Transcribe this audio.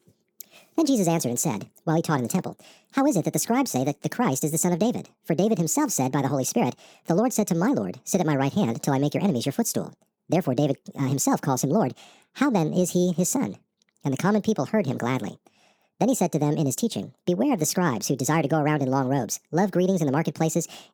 Then Jesus answered and said, while he taught in the temple, How is it that the scribes say that the Christ is the Son of David? For David himself said by the Holy Spirit, The Lord said to my Lord, Sit at my right hand, till I make your enemies your footstool. Therefore, David uh, himself calls him Lord. How then is he his Son? And the common people heard him gladly. Then he said to them in his teaching, Beware of the scribes who desire to go around in long robes, love greetings in the marketplaces